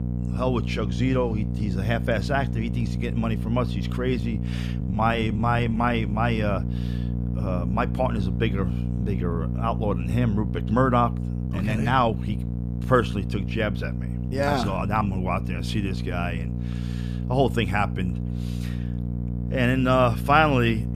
Hell with Chuck Zito. He, he's a half-ass actor. He thinks he's getting money from us. He's crazy. My my my my uh uh my partner a bigger bigger outlaw than him, Rubik Murdoch. Okay. and then now he personally took jabs at me. Yeah, and so now I'm gonna go out there and see this guy, and the whole thing happened. And then, uh finally,